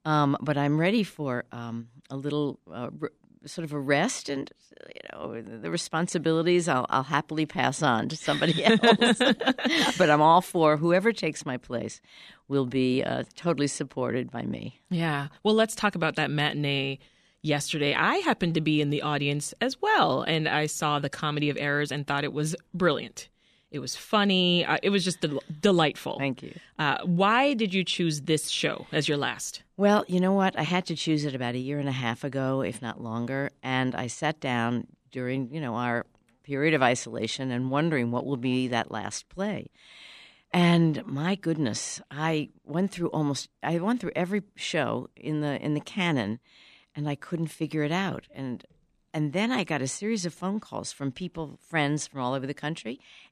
um, but i'm ready for um, a little uh, re- Sort of a rest, and you know, the responsibilities I'll, I'll happily pass on to somebody else. but I'm all for whoever takes my place will be uh, totally supported by me. Yeah, well, let's talk about that matinee yesterday. I happened to be in the audience as well, and I saw the Comedy of Errors and thought it was brilliant. It was funny. Uh, it was just del- delightful. Thank you. Uh, why did you choose this show as your last? Well, you know what? I had to choose it about a year and a half ago, if not longer. And I sat down during, you know, our period of isolation, and wondering what will be that last play. And my goodness, I went through almost. I went through every show in the in the canon, and I couldn't figure it out. and And then I got a series of phone calls from people, friends from all over the country